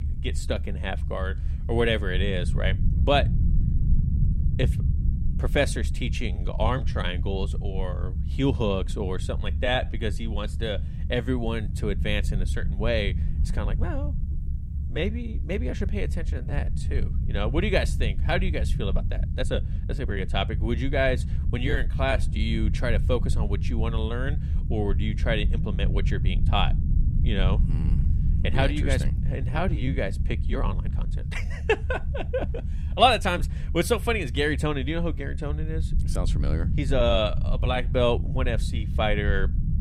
get stuck in half guard or whatever it is, right? But if professor's teaching arm triangles or heel hooks or something like that because he wants to everyone to advance in a certain way, it's kind of like well. Maybe, maybe i should pay attention to that too you know what do you guys think how do you guys feel about that that's a that's a pretty good topic would you guys when you're in class do you try to focus on what you want to learn or do you try to implement what you're being taught you know mm, and how do you guys and how do you guys pick your online content a lot of times what's so funny is gary tonin do you know who gary tonin is it sounds familiar he's a, a black belt one fc fighter